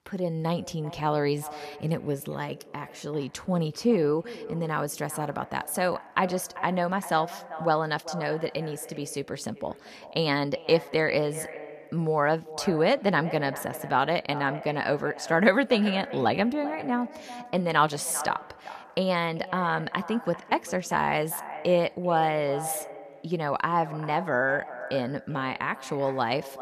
put in 19 calories and it was like actually 22 and then I would stress out about that so I just I know myself well enough to know that it needs to be super simple and if there is more of to it then I'm gonna obsess about it and I'm gonna over start overthinking it like I'm doing right now and then I'll just stop and um, I think with exercise it was you know I've never in my actual life